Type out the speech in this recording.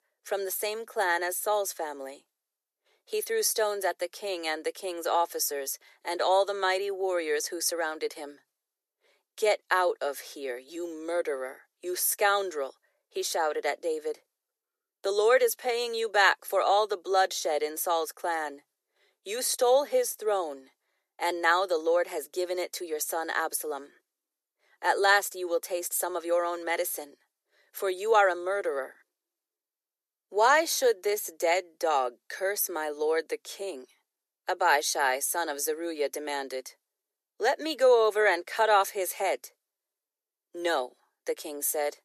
from the same clan as Saul's family. He threw stones at the king and the king's officers and all the mighty warriors who surrounded him. "Get out of here, you murderer, you scoundrel!" he shouted at David. The Lord is paying you back for all the bloodshed in Saul's clan. You stole his throne, and now the Lord has given it to your son Absalom. At last you will taste some of your own medicine, for you are a murderer. Why should this dead dog curse my lord the king? Abishai, son of Zeruiah, demanded. Let me go over and cut off his head. No, the king said.